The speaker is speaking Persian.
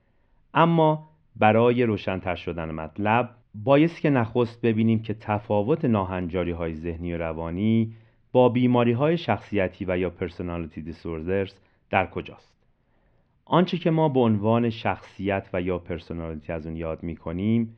اما برای روشنتر شدن مطلب بایست که نخست ببینیم که تفاوت ناهنجاری های ذهنی و روانی با بیماری های شخصیتی و یا پرسنالتی دیسوردرز در کجاست؟ آنچه که ما به عنوان شخصیت و یا پرسنالتی از اون یاد می کنیم